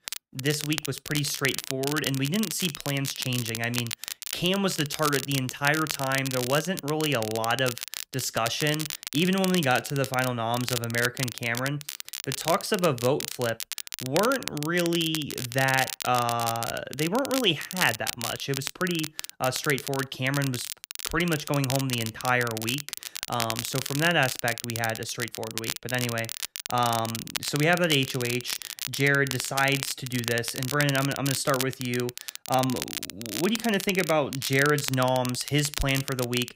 this week was pretty straightforward and we didn't see plans changing i mean cam was the target the entire time there wasn't really a lot of discussion even when we got to the final noms of american cameron the talks of a vote flip weren't really that uh they weren't really had that much it was pretty uh, straightforward cameron was Pretty much going home the entire week. Um, so from that aspect, we had a straightforward week. But anyway, um, so we have that H O H. Jared decides to do this, and Brandon, I'm gonna, I'm gonna start with you. Um, what do you kind of think about Jared's noms, his plan for the week,